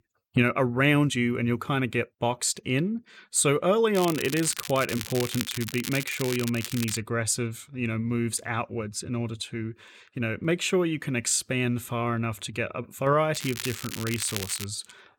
you know around you and you'll kind of get boxed in so early on it is quite important to be make sure you're making these aggressive you know moves outwards in order to you know make sure you can expand far enough to get a variety of different resources